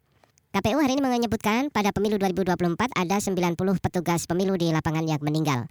KPU hari ini menyebutkan pada Pemilu 2024 ada 90 petugas pemilu di lapangan yang meninggal.